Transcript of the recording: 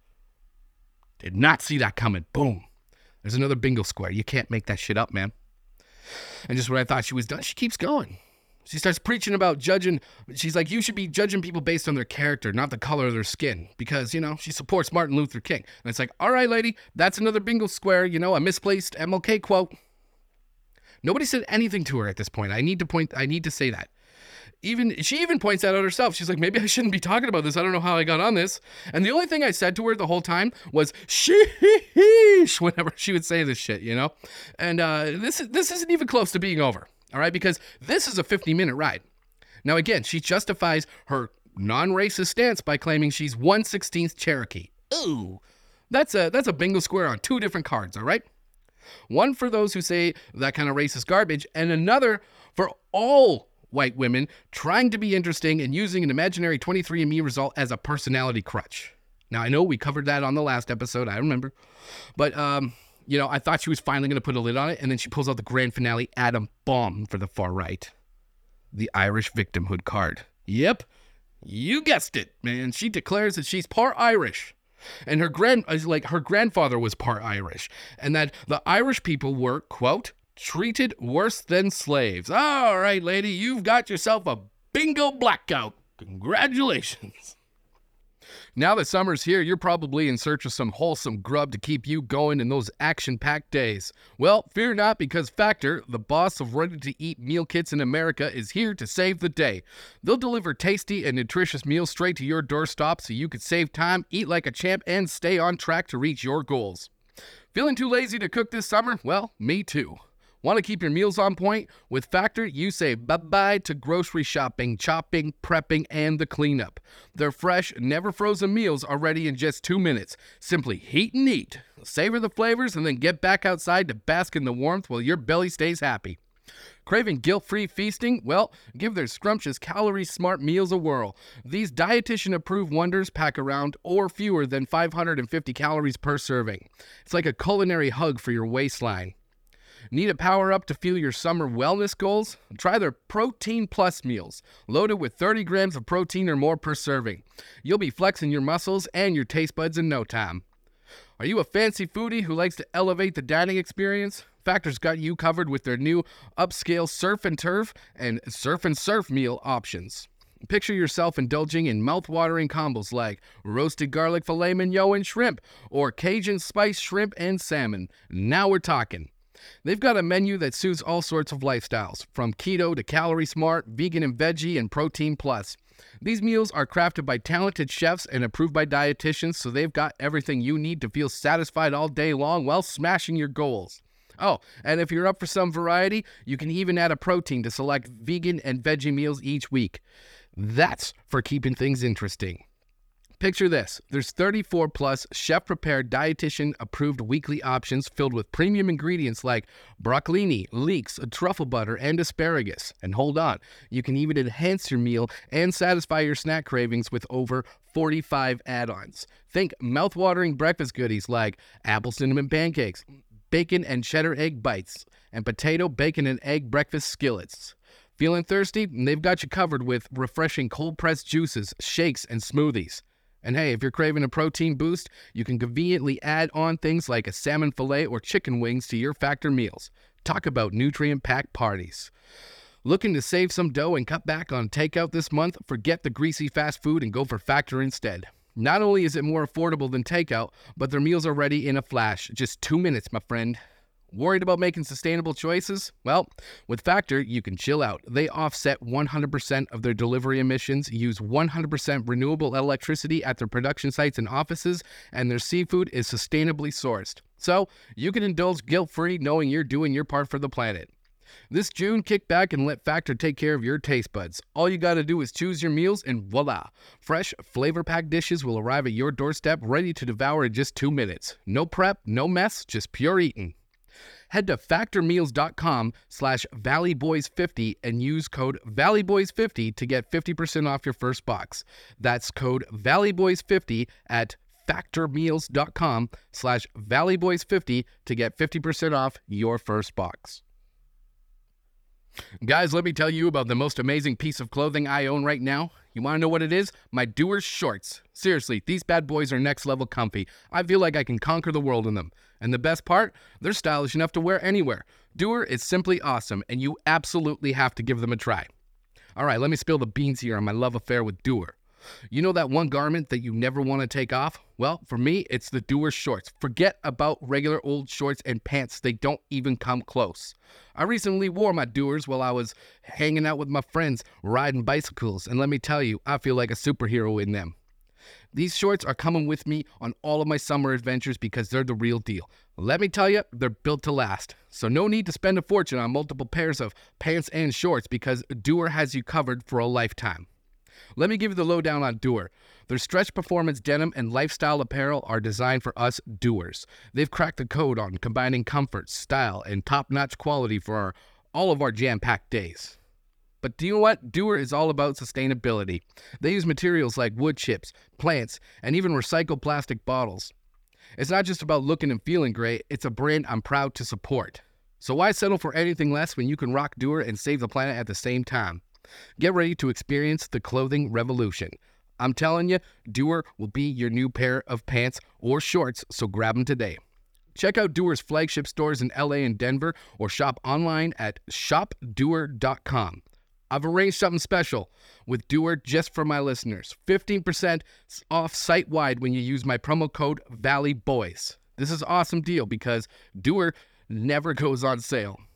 Did not see that coming. Boom. There's another bingo square. You can't make that shit up, man. And just when I thought she was done, she keeps going. She starts preaching about judging. She's like, "You should be judging people based on their character, not the color of their skin," because you know she supports Martin Luther King. And it's like, "All right, lady, that's another bingo square." You know, a misplaced MLK quote. Nobody said anything to her at this point. I need to point. I need to say that. Even she even points that out herself. She's like, "Maybe I shouldn't be talking about this. I don't know how I got on this." And the only thing I said to her the whole time was "sheesh" whenever she would say this shit, you know. And uh this this isn't even close to being over all right because this is a 50 minute ride. Now again, she justifies her non-racist stance by claiming she's one sixteenth Cherokee. Ooh. That's a that's a bingo square on two different cards, all right? One for those who say that kind of racist garbage and another for all white women trying to be interesting and using an imaginary 23 and me result as a personality crutch. Now I know we covered that on the last episode, I remember. But um you know, I thought she was finally going to put a lid on it, and then she pulls out the grand finale: Adam Bomb for the far right, the Irish victimhood card. Yep, you guessed it, man. She declares that she's part Irish, and her grand, like her grandfather was part Irish, and that the Irish people were quote treated worse than slaves. All right, lady, you've got yourself a bingo blackout. Congratulations. Now that summer's here, you're probably in search of some wholesome grub to keep you going in those action packed days. Well, fear not, because Factor, the boss of ready to eat meal kits in America, is here to save the day. They'll deliver tasty and nutritious meals straight to your doorstop so you can save time, eat like a champ, and stay on track to reach your goals. Feeling too lazy to cook this summer? Well, me too. Want to keep your meals on point? With Factor, you say bye bye to grocery shopping, chopping, prepping, and the cleanup. Their fresh, never frozen meals are ready in just two minutes. Simply heat and eat, savor the flavors, and then get back outside to bask in the warmth while your belly stays happy. Craving guilt free feasting? Well, give their scrumptious, calorie smart meals a whirl. These dietitian approved wonders pack around or fewer than 550 calories per serving. It's like a culinary hug for your waistline. Need a power up to fuel your summer wellness goals? Try their Protein Plus meals, loaded with 30 grams of protein or more per serving. You'll be flexing your muscles and your taste buds in no time. Are you a fancy foodie who likes to elevate the dining experience? Factors got you covered with their new upscale surf and turf and surf and surf meal options. Picture yourself indulging in mouth-watering combos like roasted garlic filet mignon and shrimp or Cajun spice shrimp and salmon. Now we're talking. They've got a menu that suits all sorts of lifestyles, from keto to calorie smart, vegan and veggie, and protein plus. These meals are crafted by talented chefs and approved by dietitians, so they've got everything you need to feel satisfied all day long while smashing your goals. Oh, and if you're up for some variety, you can even add a protein to select vegan and veggie meals each week. That's for keeping things interesting picture this there's 34 plus chef prepared dietitian approved weekly options filled with premium ingredients like broccolini leeks a truffle butter and asparagus and hold on you can even enhance your meal and satisfy your snack cravings with over 45 add ons think mouth watering breakfast goodies like apple cinnamon pancakes bacon and cheddar egg bites and potato bacon and egg breakfast skillets feeling thirsty they've got you covered with refreshing cold pressed juices shakes and smoothies and hey, if you're craving a protein boost, you can conveniently add on things like a salmon fillet or chicken wings to your factor meals. Talk about nutrient packed parties. Looking to save some dough and cut back on takeout this month? Forget the greasy fast food and go for factor instead. Not only is it more affordable than takeout, but their meals are ready in a flash. Just two minutes, my friend. Worried about making sustainable choices? Well, with Factor, you can chill out. They offset 100% of their delivery emissions, use 100% renewable electricity at their production sites and offices, and their seafood is sustainably sourced. So, you can indulge guilt free knowing you're doing your part for the planet. This June, kick back and let Factor take care of your taste buds. All you gotta do is choose your meals, and voila, fresh, flavor packed dishes will arrive at your doorstep ready to devour in just two minutes. No prep, no mess, just pure eating. Head to factormeals.com slash valleyboys50 and use code valleyboys50 to get 50% off your first box. That's code valleyboys50 at factormeals.com slash valleyboys50 to get 50% off your first box. Guys, let me tell you about the most amazing piece of clothing I own right now. You want to know what it is? My doer's shorts. Seriously, these bad boys are next level comfy. I feel like I can conquer the world in them. And the best part, they're stylish enough to wear anywhere. Doer is simply awesome and you absolutely have to give them a try. All right, let me spill the beans here on my love affair with Doer. You know that one garment that you never want to take off? Well, for me, it's the Doer shorts. Forget about regular old shorts and pants, they don't even come close. I recently wore my Doers while I was hanging out with my friends riding bicycles, and let me tell you, I feel like a superhero in them. These shorts are coming with me on all of my summer adventures because they're the real deal. Let me tell you, they're built to last. So no need to spend a fortune on multiple pairs of pants and shorts because Doer has you covered for a lifetime. Let me give you the lowdown on Doer. Their stretch performance denim and lifestyle apparel are designed for us doers. They've cracked the code on combining comfort, style, and top-notch quality for our, all of our jam-packed days. But do you know what? Doer is all about sustainability. They use materials like wood chips, plants, and even recycled plastic bottles. It's not just about looking and feeling great. It's a brand I'm proud to support. So why settle for anything less when you can rock Doer and save the planet at the same time? Get ready to experience the clothing revolution. I'm telling you, Doer will be your new pair of pants or shorts. So grab them today. Check out Doer's flagship stores in LA and Denver, or shop online at shopdoer.com. I've arranged something special with Doer just for my listeners. 15% off site wide when you use my promo code Valley Boys. This is an awesome deal because Doer never goes on sale.